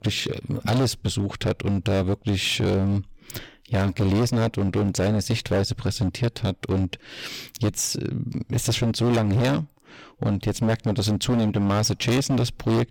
alles besucht hat und da wirklich... Äh, ja gelesen hat und und seine Sichtweise präsentiert hat und jetzt ist das schon so lang her und jetzt merkt man dass in zunehmendem Maße Jason das